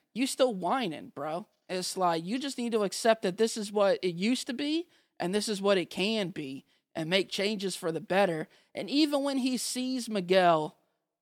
you still whining, bro. It's like you just need to accept that this is what it used to be and this is what it can be. And make changes for the better. And even when he sees Miguel